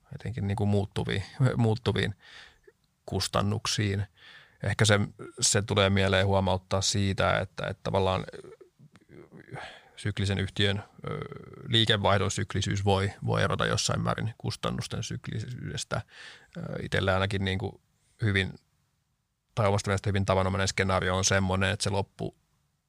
jotenkin niin muuttuviin, muuttuviin kustannuksiin – ehkä se, se, tulee mieleen huomauttaa siitä, että, että tavallaan syklisen yhtiön liikevaihdon syklisyys voi, voi erota jossain määrin kustannusten syklisyydestä. Itsellä ainakin niin kuin hyvin, tai omasta hyvin tavanomainen skenaario on semmoinen, että se loppu